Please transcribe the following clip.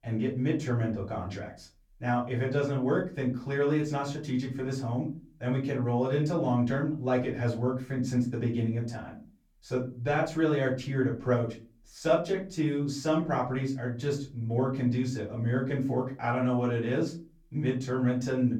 And get midterm rental contracts. Now, if it doesn't work, then clearly it's not strategic for this home. Then we can roll it into long term, like it has worked for, since the beginning of time. So that's really our tiered approach. Subject to some properties are just more conducive. American Fork, I don't know what it is. Midterm rental